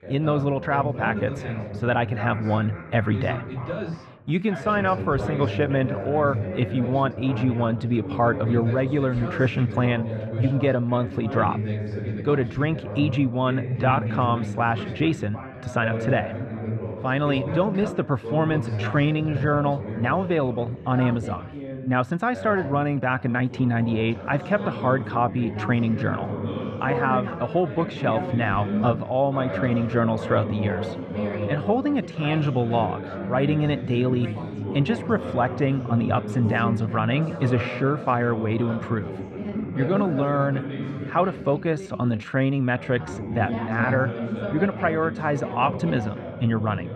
in those little travel packets so that I can have one every day. You can sign up for a single shipment or if you want AG1 to be a part of your regular nutrition plan, you can get a monthly drop. Go to drinkAG1.com/jason to sign up today. Finally, don't miss the performance training journal now available on Amazon. Now, since I started running back in 1998, I've kept a hard copy training journal. I have a whole bookshelf now of all my training journals throughout the years. And holding a tangible log, writing in it daily, and just reflecting on the ups and downs of running is a surefire way to improve. You're going to learn how to focus on the training metrics that matter. You're going to prioritize optimism in your running.